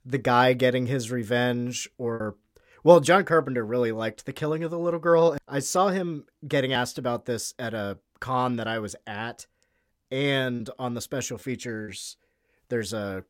the guy getting his revenge or well John Carpenter really liked the killing of the little girl. I saw him getting asked about this at a con that I was at, and on the special features there's a